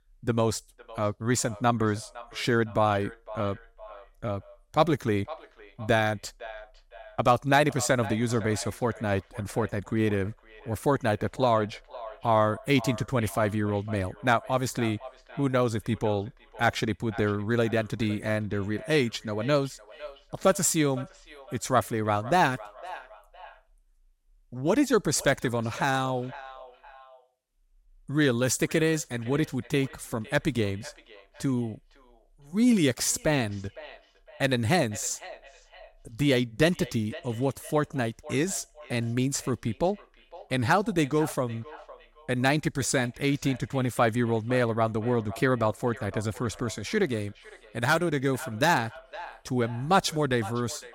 the most uh, recent numbers shared by uh, uh, publicly that about 90% of the user base of Fortnite and Fortnite Creative. Or Fortnite at large are 18 to 25 year old male. Now, obviously, who knows if people actually put their real identity and their real age? No one knows. But let's assume it's roughly around that. What is your perspective on how realistic it is and what it would take from Epic Games to really expand and enhance the identity of what Fortnite is and means for people? And how do they go from a ninety percent eighteen to twenty-five year old male around the world who care about Fortnite as a first-person shooter game? And how do they go from that to a much more diverse